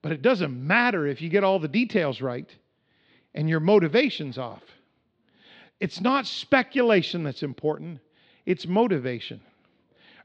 But it doesn't matter if you get all the details right. And your motivation's off. It's not speculation that's important, it's motivation.